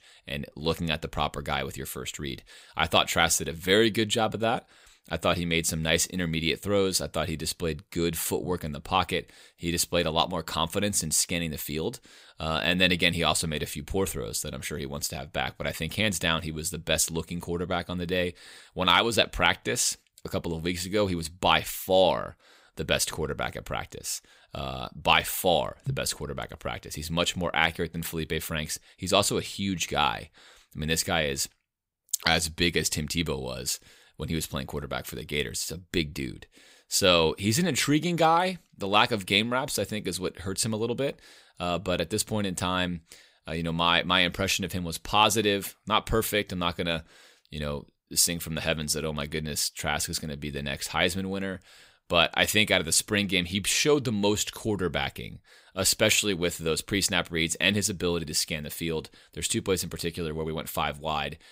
and looking at the proper guy with your first read. I thought Trask did a very good job of that. I thought he made some nice intermediate throws. I thought he displayed good footwork in the pocket. He displayed a lot more confidence in scanning the field. Uh, and then again, he also made a few poor throws that I'm sure he wants to have back. But I think, hands down, he was the best looking quarterback on the day. When I was at practice a couple of weeks ago, he was by far the best quarterback at practice. Uh, by far the best quarterback at practice. He's much more accurate than Felipe Franks. He's also a huge guy. I mean, this guy is as big as Tim Tebow was. When he was playing quarterback for the Gators, it's a big dude. So he's an intriguing guy. The lack of game wraps, I think, is what hurts him a little bit. Uh, but at this point in time, uh, you know my my impression of him was positive, not perfect. I'm not gonna, you know, sing from the heavens that oh my goodness, Trask is gonna be the next Heisman winner. But I think out of the spring game, he showed the most quarterbacking especially with those pre snap reads and his ability to scan the field. There's two plays in particular where we went five wide